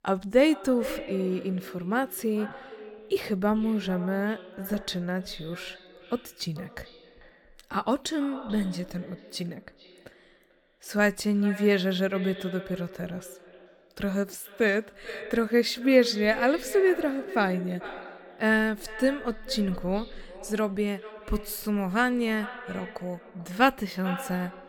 update'ów i informacji, i chyba możemy zaczynać już odcinek. A o czym będzie ten odcinek? Słuchajcie, nie wierzę, że robię to dopiero teraz. Trochę wstyd, trochę śmiesznie, ale w sumie trochę fajnie. E, w tym odcinku zrobię podsumowanie roku